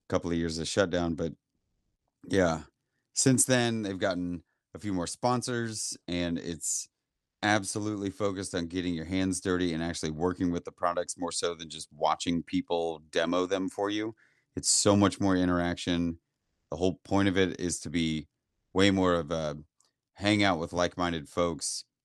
couple of years of shutdown but yeah, since then they've gotten a few more sponsors and it's absolutely focused on getting your hands dirty and actually working with the products more so than just watching people demo them for you. It's so much more interaction. The whole point of it is to be way more of a hang out with like-minded folks.